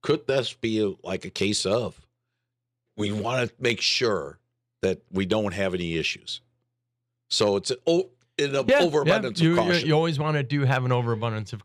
could this be a, like a case of we want to make sure that we don't have any issues? So it's oh. In yeah, overabundance yeah. of caution. You, you, you always want to do have an overabundance of